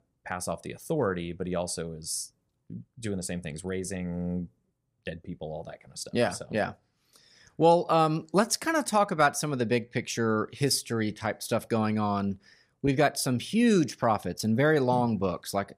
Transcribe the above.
pass off the authority, but he also is doing the same things, raising dead people, all that kind of stuff. Yeah, so. yeah. Well, um, let's kind of talk about some of the big picture history type stuff going on. We've got some huge prophets and very long books, like